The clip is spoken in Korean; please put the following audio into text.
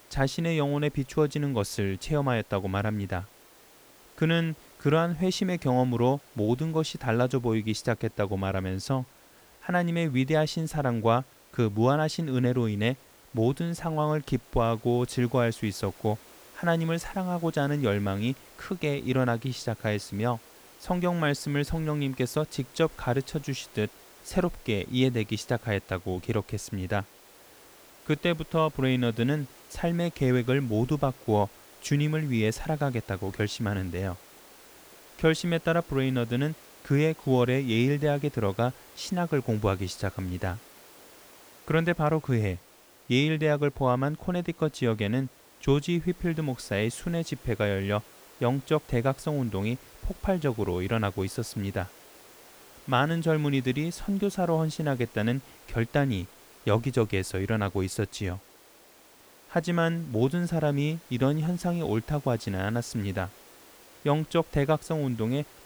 자신의 영혼에 비추어지는 것을 체험하였다고 말합니다. 그는 그러한 회심의 경험으로 모든 것이 달라져 보이기 시작했다고 말하면서 하나님의 위대하신 사랑과 그 무한하신 은혜로 인해 모든 상황을 기뻐하고 즐거워할 수 있었고. 하나님을 사랑하고자 하는 열망이 크게 일어나기 시작하였으며 성경 말씀을 성령님께서 직접 가르쳐 주시듯 새롭게 이해되기 시작하였다고 기록했습니다. 그때부터 브레이너드는 삶의 계획을 모두 바꾸어 주님을 위해 살아가겠다고 결심하는데요. 결심에 따라 브레이너드는 그해 9월에 예일대학에 들어가 신학을 공부하기 시작합니다. 그런데 바로 그해 예일대학을 포함한 코네디컷 지역에는 조지 휘필드 목사의 순회 집회가 열려 영적대각성 운동이 폭발적으로 일어나고 있었습니다. 많은 젊은이들이 선교사로 헌신하겠다는 결단이 여기저기에서 일어나고 있었지요. 하지만 모든 사람이 이런 현상이 옳다고 하지는 않았습니다. 영적대각성 운동에